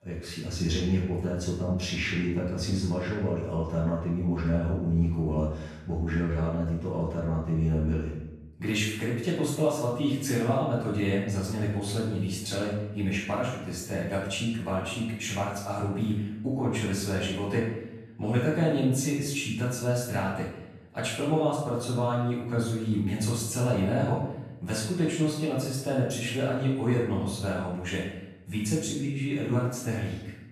jak si asi zřejmě po co tam přišli, tak asi zvažovali alternativy možného úniku, ale bohužel žádné tyto alternativy nebyly. Když v kryptě kostela svatých Cyrla a Metodie zazněly poslední výstřely, jimiž parašutisté Gabčík, Valčík, Švarc a Hrubý ukončili své životy, mohli také Němci sčítat své ztráty. Ač filmová zpracování ukazují něco zcela jiného, ve skutečnosti nacisté nepřišli ani o jednoho svého muže. Více přiblíží Eduard Stehlík.